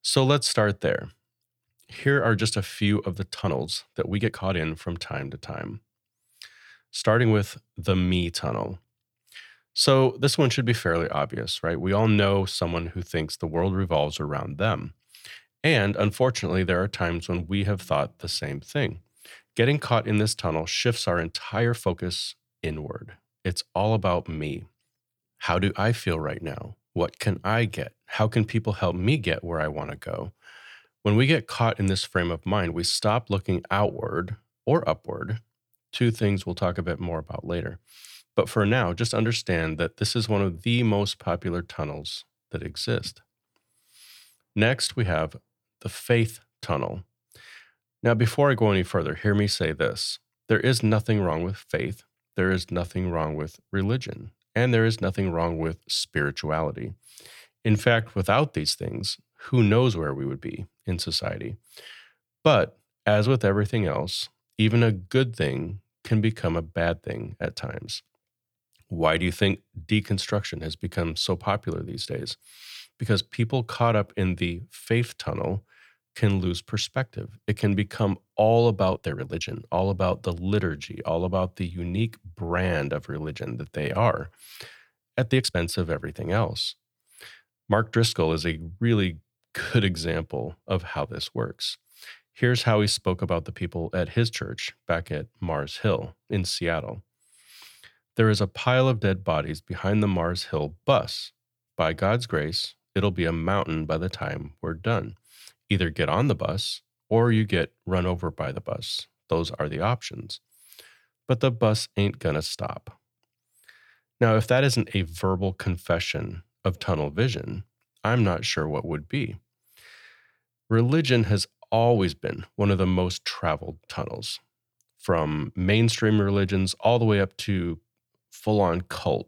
So let's start there. Here are just a few of the tunnels that we get caught in from time to time, starting with the me tunnel. So, this one should be fairly obvious, right? We all know someone who thinks the world revolves around them. And unfortunately, there are times when we have thought the same thing. Getting caught in this tunnel shifts our entire focus inward. It's all about me. How do I feel right now? What can I get? How can people help me get where I wanna go? When we get caught in this frame of mind, we stop looking outward or upward. Two things we'll talk a bit more about later. But for now, just understand that this is one of the most popular tunnels that exist. Next, we have the faith tunnel. Now, before I go any further, hear me say this there is nothing wrong with faith, there is nothing wrong with religion, and there is nothing wrong with spirituality. In fact, without these things, who knows where we would be in society. But as with everything else, even a good thing can become a bad thing at times. Why do you think deconstruction has become so popular these days? Because people caught up in the faith tunnel can lose perspective. It can become all about their religion, all about the liturgy, all about the unique brand of religion that they are at the expense of everything else. Mark Driscoll is a really good example of how this works. Here's how he spoke about the people at his church back at Mars Hill in Seattle. There is a pile of dead bodies behind the Mars Hill bus. By God's grace, it'll be a mountain by the time we're done. Either get on the bus or you get run over by the bus. Those are the options. But the bus ain't going to stop. Now, if that isn't a verbal confession of tunnel vision, I'm not sure what would be. Religion has always been one of the most traveled tunnels, from mainstream religions all the way up to Full on